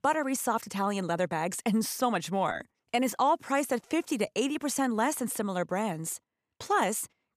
buttery soft Italian leather bags, and so much more. And is all priced at 50 to 80% less than similar brands. Plus,